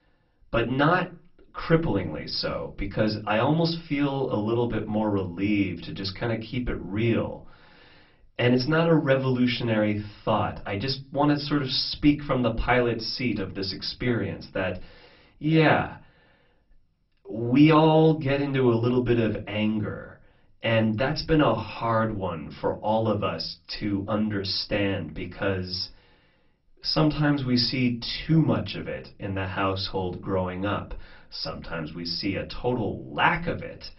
but not Cripplingly so, because I almost feel a little bit more relieved to just kind of keep it real. And it's not a revolutionary thought. I just want to sort of speak from the pilot seat of this experience that, yeah, we all get into a little bit of anger. And that's been a hard one for all of us to understand because. Sometimes we see too much of it in the household growing up. Sometimes we see a total lack of it